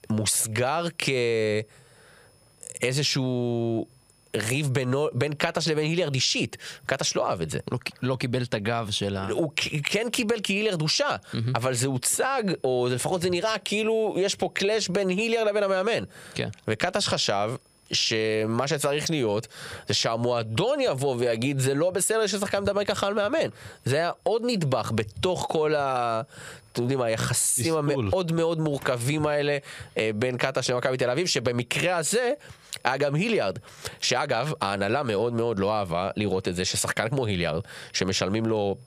מוסגר כאיזשהו... ריב בין קטש לבין היליארד אישית, קטש לא אהב את זה. הוא לא קיבל את הגב של ה... הוא כן קיבל כי היליארד הוא שעה, אבל זה הוצג, או לפחות זה נראה כאילו יש פה קלאש בין היליארד לבין המאמן. כן. וקטש חשב שמה שצריך להיות, זה שהמועדון יבוא ויגיד, זה לא בסדר ששחקן מדבר ככה על מאמן. זה היה עוד נדבך בתוך כל ה... אתם יודעים, היחסים המאוד מאוד מורכבים האלה בין קטש למכבי תל אביב, שבמקרה הזה היה גם היליארד. שאגב, ההנהלה מאוד מאוד לא אהבה לראות את זה ששחקן כמו היליארד, שמשלמים לו,